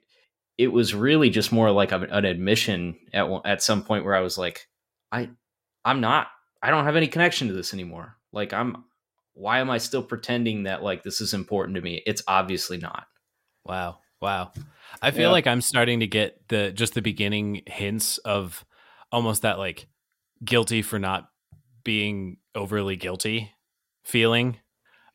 it was really just more like an admission at, at some point where i was like i i'm not i don't have any connection to this anymore like i'm why am i still pretending that like this is important to me it's obviously not wow wow i feel yeah. like i'm starting to get the just the beginning hints of almost that like guilty for not being overly guilty feeling